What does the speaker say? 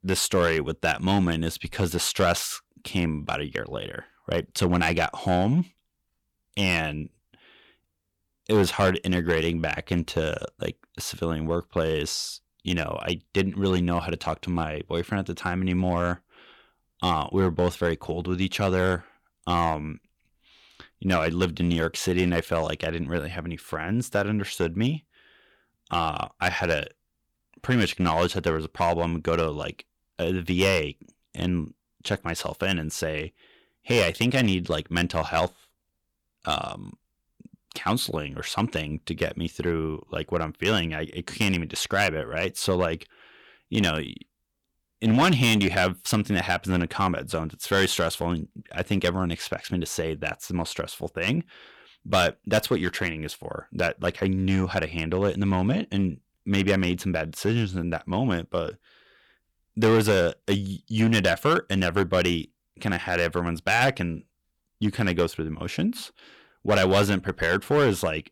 this story with that moment is because the stress came about a year later, right? So when I got home and it was hard integrating back into like a civilian workplace, you know, I didn't really know how to talk to my boyfriend at the time anymore. Uh, we were both very cold with each other. Um, You know, I lived in New York City and I felt like I didn't really have any friends that understood me. Uh, I had a Pretty much acknowledge that there was a problem, go to like the VA and check myself in and say, Hey, I think I need like mental health um, counseling or something to get me through like what I'm feeling. I, I can't even describe it. Right. So, like, you know, in one hand, you have something that happens in a combat zone. It's very stressful. And I think everyone expects me to say that's the most stressful thing. But that's what your training is for. That like I knew how to handle it in the moment. And maybe i made some bad decisions in that moment but there was a, a unit effort and everybody kind of had everyone's back and you kind of go through the motions what i wasn't prepared for is like